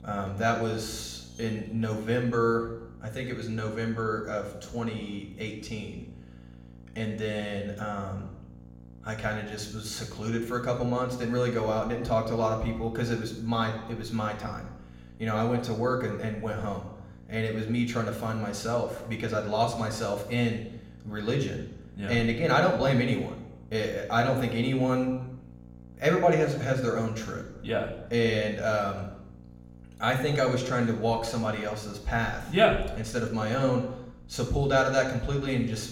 that was in November i think it was november of 2018 and then um, i kind of just was secluded for a couple months didn't really go out didn't talk to a lot of people because it was my it was my time you know i went to work and, and went home and it was me trying to find myself because i'd lost myself in religion yeah. and again i don't blame anyone i don't think anyone everybody has has their own trip yeah and um I think I was trying to walk somebody else's path yeah. instead of my own. So pulled out of that completely and just